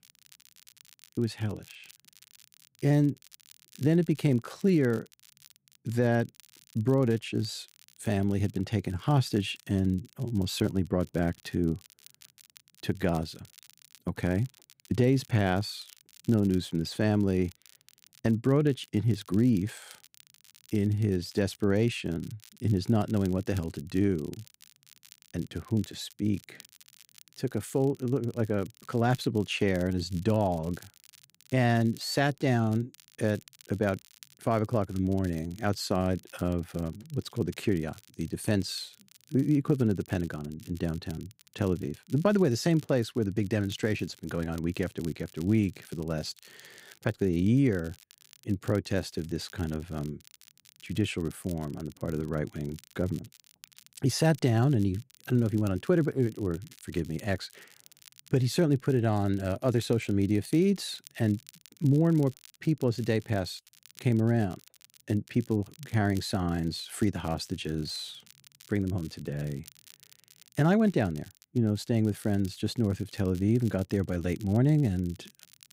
It was hellish and then it became clear that brodich's family had been taken hostage and almost certainly brought back to, to gaza. okay. the days pass. no news from this family. and brodich, in his grief, in his desperation, in his not knowing what the hell to do and to whom to speak, took a full, it looked like a collapsible chair and his dog. And sat down at about five o'clock in the morning outside of uh, what's called the Kirya, the defense, the equivalent of the Pentagon in, in downtown Tel Aviv. And by the way, the same place where the big demonstrations have been going on week after week after week for the last practically a year in protest of this kind of um, judicial reform on the part of the right-wing government. He sat down, and he I don't know if he went on Twitter, but or forgive me, X but he certainly put it on uh, other social media feeds and more and more people as the day passed came around and people carrying signs free the hostages bring them home today and i went down there you know staying with friends just north of tel aviv and got there by late morning and